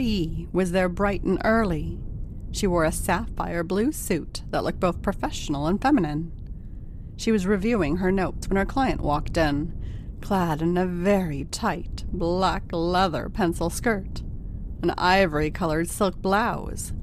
E was there bright and early. She wore a sapphire blue suit that looked both professional and feminine. She was reviewing her notes when her client walked in, clad in a very tight black leather pencil skirt. Ivory colored silk blouse